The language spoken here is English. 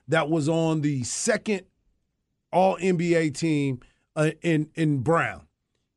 that was on the second all NBA team uh, in, in Brown.